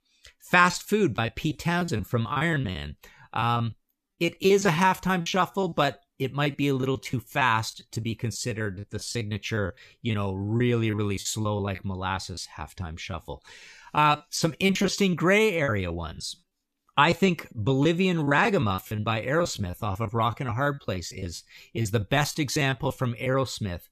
Fast Food by Pete Townsend from Iron Man. Um, it is a halftime shuffle, but it might be a little too fast to be considered the signature, you know, really, really slow, like molasses halftime shuffle, uh, some interesting gray area ones. I think Bolivian ragamuffin by Aerosmith off of rock and a hard place is, is the best example from Aerosmith